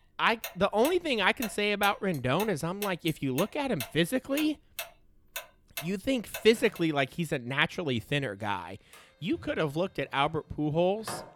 I the only thing I can say about Rendon is I'm like if you look at him physically, you think physically like he's a naturally thinner guy. You could have looked at Albert Pujols